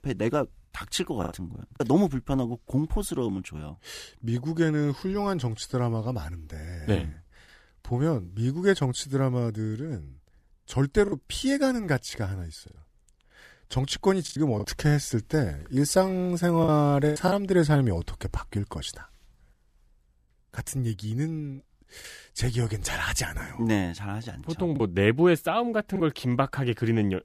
내가 닥칠 것 같은 거예요. 그러니까 너무 불편하고 공포스러움을 줘요. 미국에는 훌륭한 정치 드라마가 많은데, 네. 보면 미국의 정치 드라마들은 절대로 피해가는 가치가 하나 있어요. 정치권이 지금 어떻게 했을 때일상생활의 사람들의 삶이 어떻게 바뀔 것이다. 같은 얘기는 제 기억엔 잘 하지 않아요. 네, 잘 하지 않죠. 보통 뭐 내부의 싸움 같은 걸 긴박하게 그리는 여,